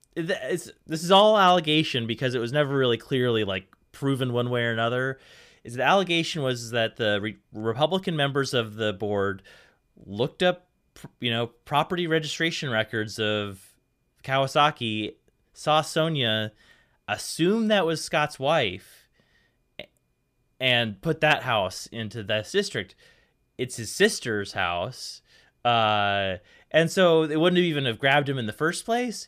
this is all allegation because it was never really clearly like proven one way or another. Is the allegation was that the re- Republican members of the board looked up, pr- you know, property registration records of Kawasaki, saw Sonia, assume that was Scott's wife, and put that house into this district. It's his sister's house. Uh, and so they wouldn't have even have grabbed him in the first place,